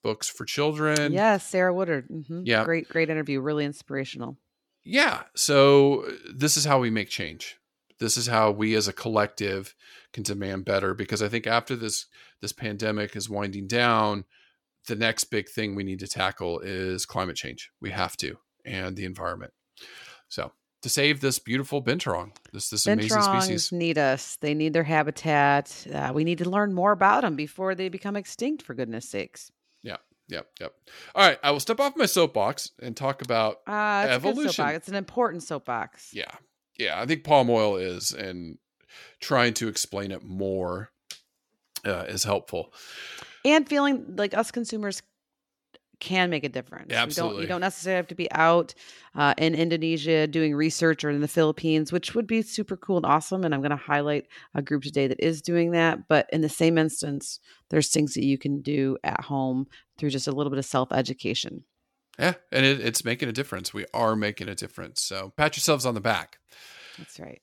books for children. Yes, Sarah Woodard. Mm-hmm. Yep. great, great interview. Really inspirational. Yeah, so this is how we make change. This is how we, as a collective, can demand better. Because I think after this this pandemic is winding down, the next big thing we need to tackle is climate change. We have to, and the environment. So to save this beautiful bentrong, this this Binturongs amazing species, need us. They need their habitat. Uh, we need to learn more about them before they become extinct. For goodness' sakes. Yep. Yep. All right. I will step off my soapbox and talk about uh, it's evolution. A good soapbox. It's an important soapbox. Yeah. Yeah. I think palm oil is, and trying to explain it more uh, is helpful. And feeling like us consumers. Can make a difference. Yeah, absolutely, you don't, you don't necessarily have to be out uh, in Indonesia doing research or in the Philippines, which would be super cool and awesome. And I am going to highlight a group today that is doing that. But in the same instance, there is things that you can do at home through just a little bit of self education. Yeah, and it, it's making a difference. We are making a difference. So pat yourselves on the back. That's